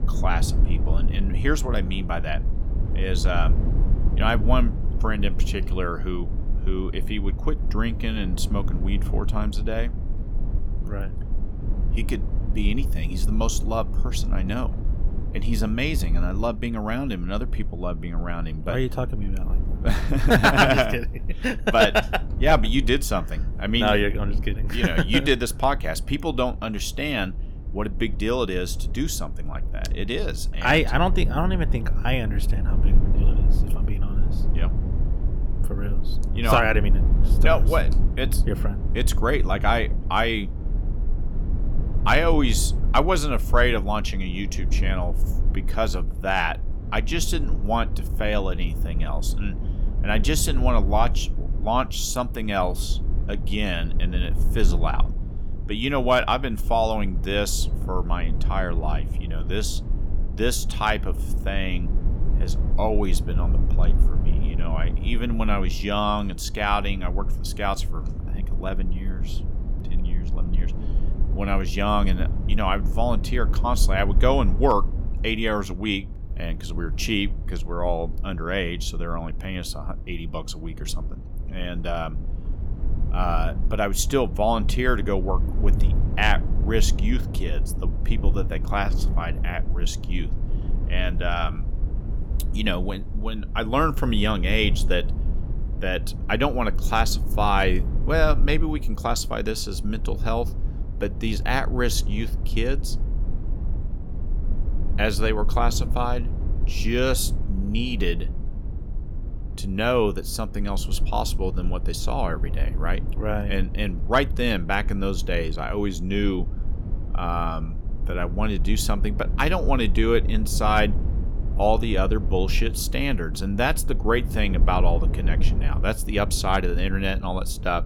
class of people. And and here's what I mean by that is um, you know, I have one friend in particular who who if he would quit drinking and smoking weed four times a day. Right. He could be anything. He's the most loved person I know, and he's amazing. And I love being around him, and other people love being around him. But Why are you talking to me about like that? <I'm> just kidding. but yeah, but you did something. I mean, no, I'm just kidding. you know, you did this podcast. People don't understand what a big deal it is to do something like that. It is. And I I don't think I don't even think I understand how big of a deal it is. If I'm being honest, yeah, for reals. You know, sorry, I didn't mean to. No, us. what? It's your friend. It's great. Like I, I. I always I wasn't afraid of launching a YouTube channel f- because of that. I just didn't want to fail at anything else and and I just didn't want to launch launch something else again and then it fizzle out. But you know what? I've been following this for my entire life. You know, this this type of thing has always been on the plate for me. You know, I even when I was young and scouting, I worked for the scouts for I think 11 years, 10 years, 11 years when i was young and you know i would volunteer constantly i would go and work 80 hours a week and because we were cheap because we we're all underage so they are only paying us 80 bucks a week or something and um, uh, but i would still volunteer to go work with the at-risk youth kids the people that they classified at-risk youth and um, you know when, when i learned from a young age that that i don't want to classify well maybe we can classify this as mental health but these at-risk youth kids, as they were classified, just needed to know that something else was possible than what they saw every day, right? Right. And and right then, back in those days, I always knew um, that I wanted to do something, but I don't want to do it inside all the other bullshit standards. And that's the great thing about all the connection now. That's the upside of the internet and all that stuff.